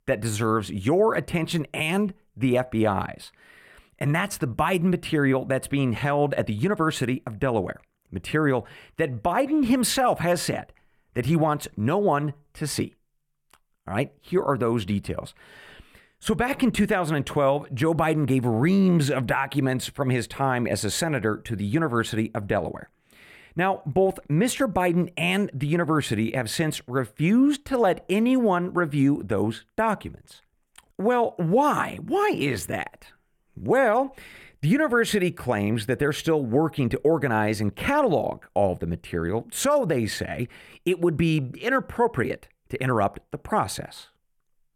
that deserves your attention and the FBI's. And that's the Biden material that's being held at the University of Delaware, material that Biden himself has said that he wants no one to see. All right, here are those details. So, back in 2012, Joe Biden gave reams of documents from his time as a senator to the University of Delaware. Now, both Mr. Biden and the university have since refused to let anyone review those documents. Well, why? Why is that? Well, the university claims that they're still working to organize and catalog all of the material, so they say it would be inappropriate to interrupt the process.